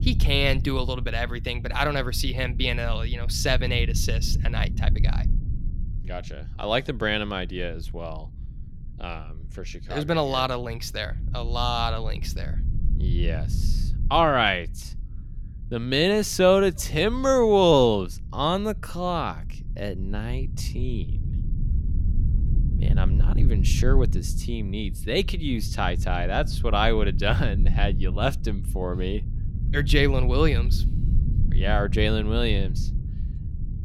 He can do a little bit of everything, but I don't ever see him being a you know seven, eight assists a night type of guy. Gotcha. I like the Branham idea as well. Um, for Chicago. There's been a yeah. lot of links there. A lot of links there. Yes. All right. The Minnesota Timberwolves on the clock at nineteen and i'm not even sure what this team needs they could use tie-tie Ty Ty. that's what i would have done had you left him for me or jalen williams yeah or jalen williams